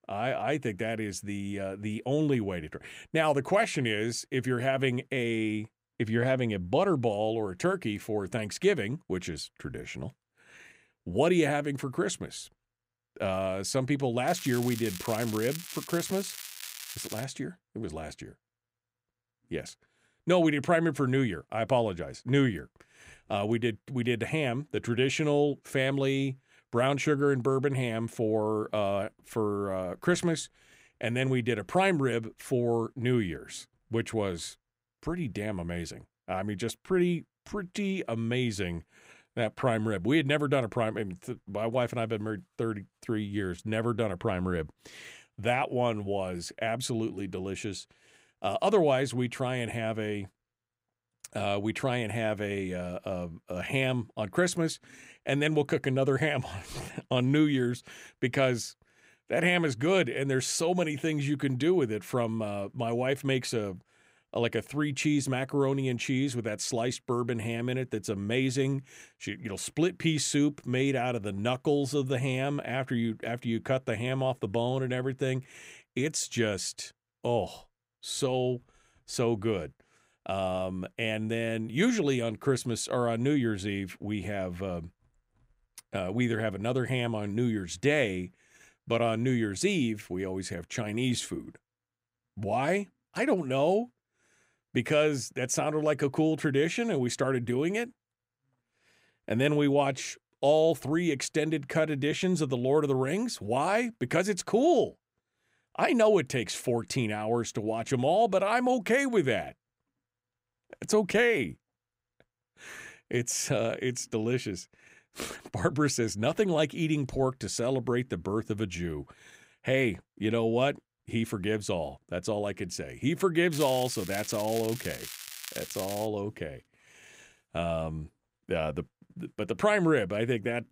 I, I think that is the, uh, the only way to drink. Now, the question is if you're, a, if you're having a butter ball or a turkey for Thanksgiving, which is traditional, what are you having for Christmas? Uh some people last year we did prime rib for Christmas. Was it last year? It was last year. Yes. No, we did prime rib for New Year. I apologize. New Year. Uh we did we did ham, the traditional family brown sugar and bourbon ham for uh for uh Christmas, and then we did a prime rib for New Year's, which was pretty damn amazing. I mean, just pretty, pretty amazing. That prime rib we had never done a prime rib my wife and I have been married thirty three years never done a prime rib. that one was absolutely delicious, uh, otherwise we try and have a uh, we try and have a, uh, a a ham on Christmas and then we'll cook another ham on on New year's because that ham is good and there's so many things you can do with it from uh, my wife makes a like a three-cheese macaroni and cheese with that sliced bourbon ham in it—that's amazing. You know, split pea soup made out of the knuckles of the ham after you after you cut the ham off the bone and everything—it's just oh so so good. Um, and then usually on Christmas or on New Year's Eve we have uh, uh, we either have another ham on New Year's Day, but on New Year's Eve we always have Chinese food. Why I don't know because that sounded like a cool tradition and we started doing it. and then we watch all three extended cut editions of the lord of the rings why because it's cool i know it takes 14 hours to watch them all but i'm okay with that it's okay it's uh it's delicious barbara says nothing like eating pork to celebrate the birth of a jew hey you know what. He forgives all. That's all I could say. He forgives all, so that's all okay. That's all okay. Um, uh, the, the but the prime rib. I think that